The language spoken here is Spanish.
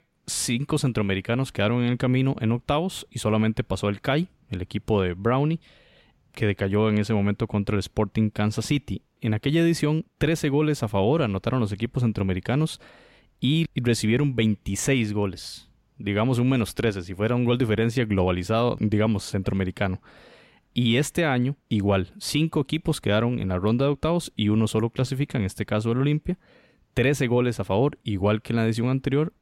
cinco centroamericanos quedaron en el camino en octavos y solamente pasó el CAI, el equipo de Brownie, que decayó en ese momento contra el Sporting Kansas City. En aquella edición, 13 goles a favor anotaron los equipos centroamericanos y recibieron 26 goles digamos un menos 13 si fuera un gol de diferencia globalizado digamos centroamericano y este año igual cinco equipos quedaron en la ronda de octavos y uno solo clasifica en este caso el Olimpia 13 goles a favor igual que en la edición anterior